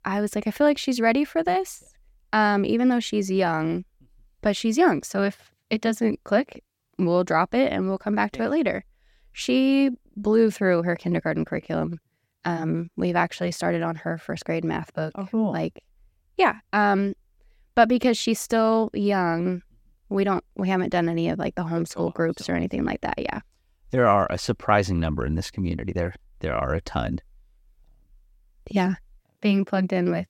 I was like, I feel like she's ready for this, um, even though she's young. But she's young, so if it doesn't click, we'll drop it and we'll come back yeah. to it later. She blew through her kindergarten curriculum. Um, we've actually started on her first grade math book. Oh, cool. Like, yeah, um, but because she's still young. We don't we haven't done any of like the homeschool cool. groups or anything like that, yeah. There are a surprising number in this community. There there are a ton. Yeah. Being plugged in